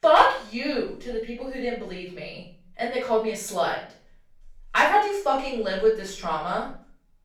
fuck you to the people who didn't believe me and that called me a slut. I've had to fucking live with this trauma